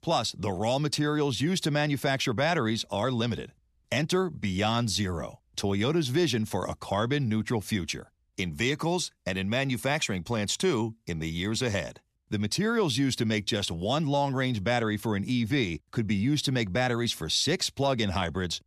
Plus, the raw materials used to manufacture batteries are limited. Enter Beyond Zero Toyota's vision for a carbon neutral future. In vehicles and in manufacturing plants, too, in the years ahead. The materials used to make just one long range battery for an EV could be used to make batteries for six plug in hybrids